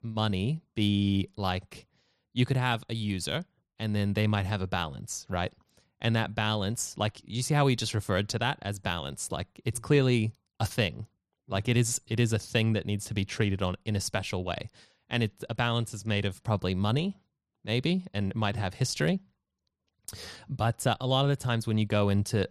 money, be like you could have a user, and then they might have a balance, right? And that balance, like you see how we just referred to that as balance, like it's clearly a thing. Like it is, it is a thing that needs to be treated on in a special way. And it's a balance is made of probably money. Maybe, and it might have history, but uh, a lot of the times when you go into